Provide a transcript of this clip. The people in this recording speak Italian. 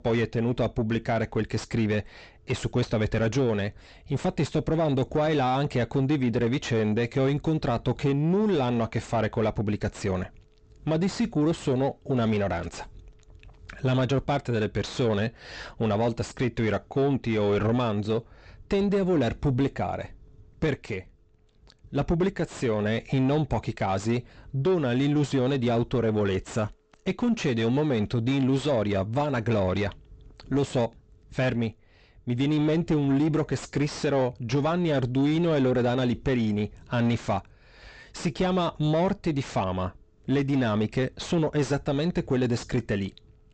poi è tenuto a pubblicare quel che scrive, e su questo avete ragione. Infatti sto provando qua e là anche a condividere vicende che ho incontrato che nulla hanno a che fare con la pubblicazione. Ma di sicuro sono una minoranza. La maggior parte delle persone, una volta scritto i racconti o il romanzo, tende a voler pubblicare. Perché? La pubblicazione, in non pochi casi, dona l'illusione di autorevolezza. E concede un momento di illusoria vana gloria. Lo so, fermi, mi viene in mente un libro che scrissero Giovanni Arduino e Loredana Lipperini anni fa. Si chiama Morti di fama. Le dinamiche sono esattamente quelle descritte lì.